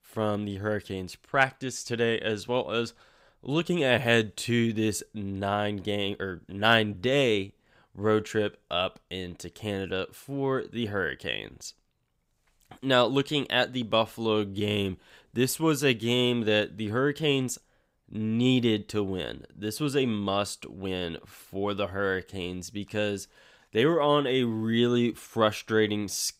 from the Hurricanes practice today as well as looking ahead to this 9 game or 9 day road trip up into Canada for the hurricanes now looking at the buffalo game this was a game that the hurricanes needed to win this was a must win for the hurricanes because they were on a really frustrating